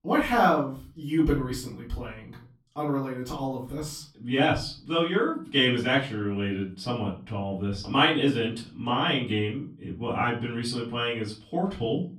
what have you been recently playing unrelated to all of this? Yes, though your game is actually related somewhat to all of this. Mine isn't. My game, what I've been recently playing, is Portal.